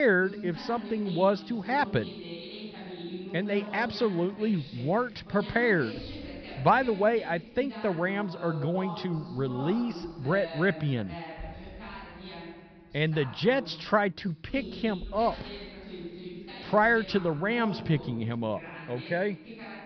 if something was to happen. And they absolutely weren't prepared. By the way, I think the Rams are going to release Brett Rippian. And the Jets tried to pick him up prior to the Rams picking him up. Okay.